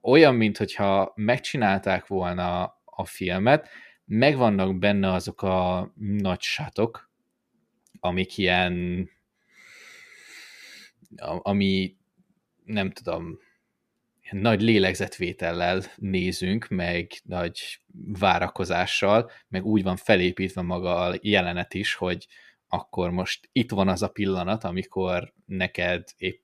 olyan, mintha megcsinálták volna a, a filmet, megvannak benne azok a nagy sátok, amik ilyen, ami nem tudom, nagy lélegzetvétellel nézünk, meg nagy várakozással, meg úgy van felépítve maga a jelenet is, hogy akkor most itt van az a pillanat, amikor neked